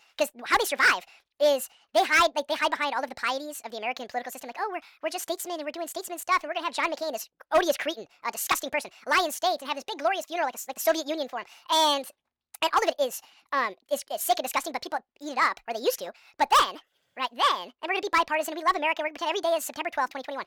cuz how they survive is they hide they, they hide behind all of the pieties of the American political system like oh we're we're just statesmen, and we're doing statesman stuff, and we're gonna have John McCain, this odious cretin, a uh, disgusting person, lie in state and have this big glorious funeral like a, like the Soviet Union for him, and and all of it is, um, is is sick and disgusting, but people eat it up or they used to, but then, right then, and we're gonna be bipartisan, and we love America, we're gonna pretend every day is September twelfth, twenty twenty